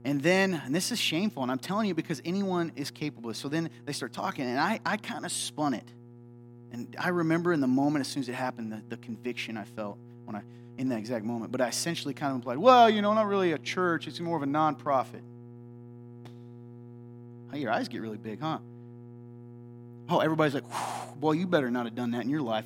And then, and this is shameful, and I'm telling you because anyone is capable. So then they start talking, and I, I kind of spun it. And I remember in the moment as soon as it happened, the, the conviction I felt when I in that exact moment. But I essentially kind of implied, well, you know, not really a church. It's more of a nonprofit. Oh, your eyes get really big, huh? Oh, everybody's like, well, you better not have done that in your